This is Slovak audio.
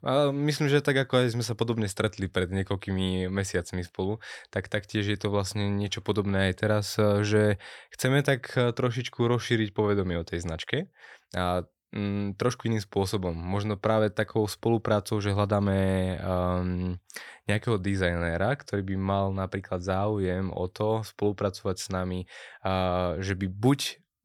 myslím, že tak ako sme sa podobne stretli pred niekoľkými mesiacmi spolu, tak taktiež je to vlastne niečo podobné aj teraz, že chceme tak trošičku rozšíriť povedomie o tej značke a mm, trošku iným spôsobom. Možno práve takou spoluprácou, že hľadáme um, nejakého dizajnéra, ktorý by mal napríklad záujem o to spolupracovať s nami, uh, že by buď